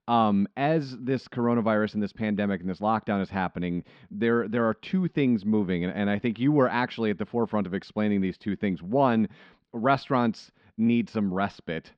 um, as this coronavirus and this pandemic and this lockdown is happening, there there are two things moving. And, and I think you were actually at the forefront of explaining these two things. One, restaurants need some respite.